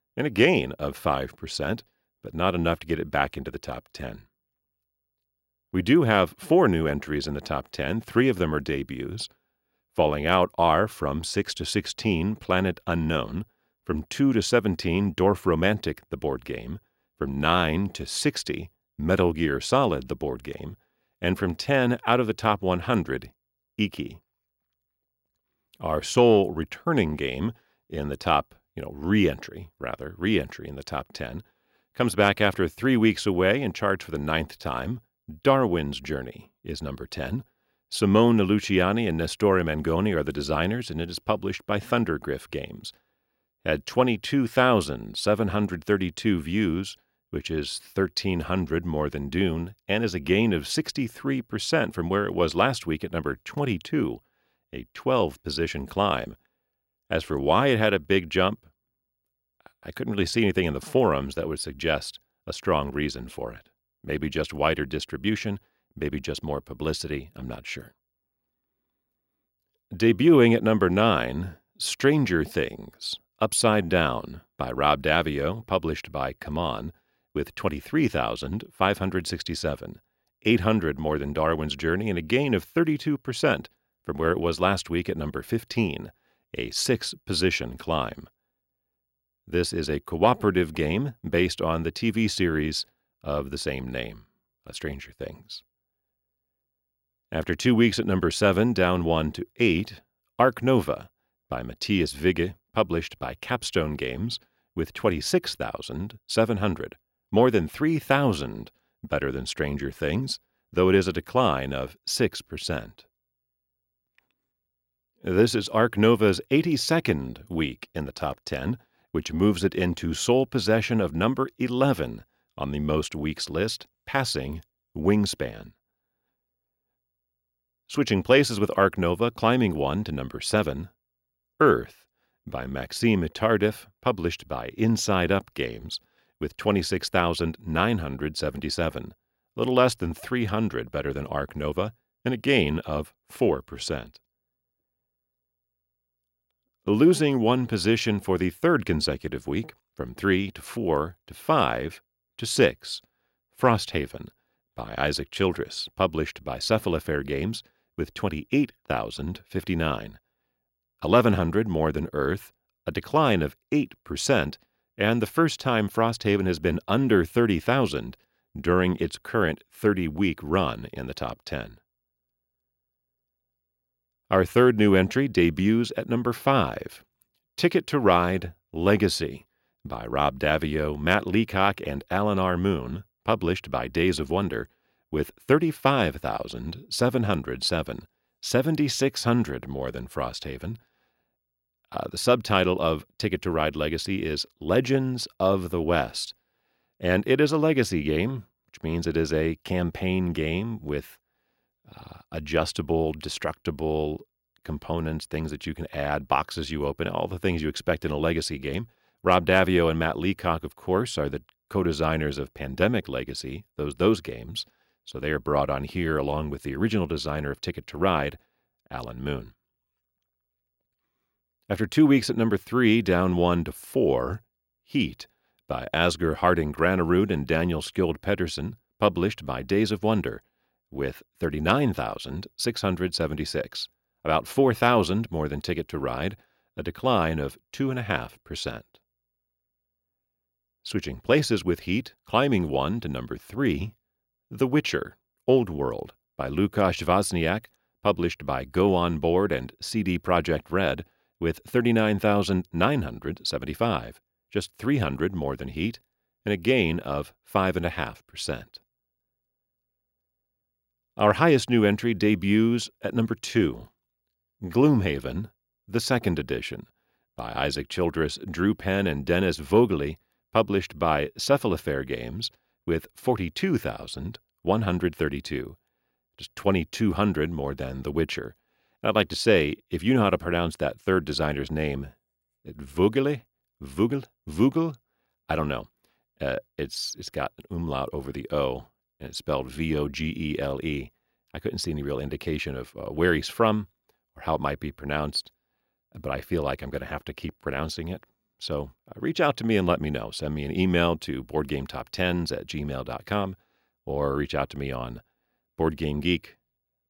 and a gain of five percent. But not enough to get it back into the top 10. We do have four new entries in the top 10. Three of them are debuts. Falling out are from 6 to 16, Planet Unknown, from 2 to 17, Dorf Romantic, the board game, from 9 to 60, Metal Gear Solid, the board game, and from 10 out of the top 100, Iki. Our sole returning game in the top, you know, re entry, rather, re entry in the top 10. Comes back after three weeks away and charge for the ninth time. Darwin's Journey is number ten. Simone Luciani and Nestori Mangoni are the designers and it is published by Thundergriff Games. Had twenty two thousand seven hundred thirty two views, which is thirteen hundred more than Dune, and is a gain of sixty three percent from where it was last week at number twenty two, a twelve position climb. As for why it had a big jump. I couldn't really see anything in the forums that would suggest a strong reason for it. Maybe just wider distribution, maybe just more publicity. I'm not sure. Debuting at number nine Stranger Things Upside Down by Rob Davio, published by Come On, with 23,567, 800 more than Darwin's Journey, and a gain of 32% from where it was last week at number 15, a six position climb this is a cooperative game based on the tv series of the same name, stranger things. after two weeks at number 7, down 1 to 8, arc nova by matthias vige published by capstone games with 26,700, more than 3,000, better than stranger things, though it is a decline of 6%. this is arc nova's 82nd week in the top 10. Which moves it into sole possession of number 11 on the most weeks list, passing Wingspan. Switching places with Arc Nova, climbing one to number 7. Earth by Maxime Tardif, published by Inside Up Games, with 26,977, a little less than 300 better than Arc Nova, and a gain of 4% losing one position for the third consecutive week from 3 to 4 to 5 to 6 frosthaven by isaac childress published by cephalofair games with 28 thousand fifty nine eleven hundred more than earth a decline of 8% and the first time frosthaven has been under 30000 during its current 30 week run in the top 10. Our third new entry debuts at number five, "Ticket to Ride Legacy" by Rob Davio, Matt Leacock, and Alan R. Moon, published by Days of Wonder, with thirty-five thousand seven hundred seven, seventy-six hundred more than Frosthaven. Uh, the subtitle of "Ticket to Ride Legacy" is "Legends of the West," and it is a legacy game, which means it is a campaign game with. Uh, adjustable, destructible components, things that you can add, boxes you open—all the things you expect in a legacy game. Rob Davio and Matt Leacock, of course, are the co-designers of Pandemic Legacy. Those those games, so they are brought on here along with the original designer of Ticket to Ride, Alan Moon. After two weeks at number three, down one to four, Heat by Asger Harding granarud and Daniel Skild Pedersen, published by Days of Wonder. With thirty-nine thousand six hundred seventy-six, about four thousand more than Ticket to Ride, a decline of two and a half percent. Switching places with Heat, climbing one to number three, The Witcher: Old World by Lukasz Wozniak, published by Go On Board and CD Project Red, with thirty-nine thousand nine hundred seventy-five, just three hundred more than Heat, and a gain of five and a half percent. Our highest new entry debuts at number two, Gloomhaven, the second edition, by Isaac Childress, Drew Penn, and Dennis Vogeli, published by Cephalofair Games, with 42,132. Just 2,200 more than The Witcher. And I'd like to say, if you know how to pronounce that third designer's name, Vogeli? Vogel? Vogel? I don't know. Uh, it's It's got an umlaut over the O and it's spelled V-O-G-E-L-E. I couldn't see any real indication of uh, where he's from or how it might be pronounced, but I feel like I'm going to have to keep pronouncing it. So uh, reach out to me and let me know. Send me an email to boardgametop10s at gmail.com or reach out to me on Board Game Geek.